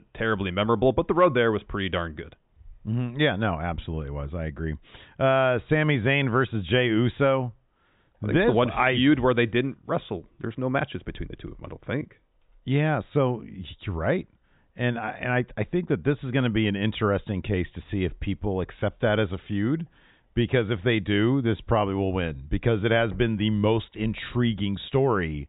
terribly memorable, but the road there was pretty darn good. Mm-hmm. Yeah, no, absolutely was. I agree. Uh sammy Zayn versus Jay Uso. This the one i feud where they didn't wrestle. There's no matches between the two of them, I don't think. Yeah, so you're right. And I and I, I think that this is gonna be an interesting case to see if people accept that as a feud. Because if they do, this probably will win because it has been the most intriguing story.